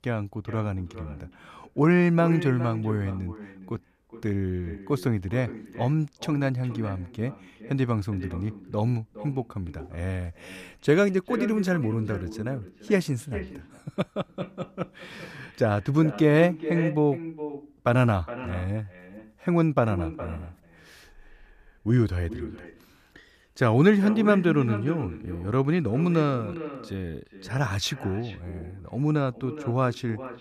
안고 돌아가는 길입니다. 올망졸망 모여있는 꽃들, 꽃송이들의 엄청난 향기와 함께 현디 방송 들으니 너무 행복합니다. 예. 제가 이제 꽃 이름은 잘 모른다 그랬잖아요. 히아신스 랍니다 자, 두 분께 행복 바나나. 예. 행운 바나나. 예. 우유 더해드립니다. 자 오늘 현디맘대로는요 여러분이 너무나 이제 잘 아시고 너무나 또 좋아하실